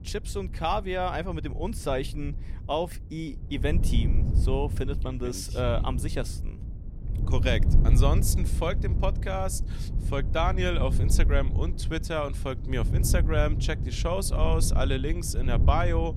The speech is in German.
Chips und Kaviar einfach mit dem Unzeichen auf I- Event-Team. So findet man Event-Team. das äh, am sichersten. Korrekt. Ansonsten folgt dem Podcast, folgt Daniel auf Instagram und Twitter und folgt mir auf Instagram. Checkt die Shows aus. Alle Links in der Bio. Äh,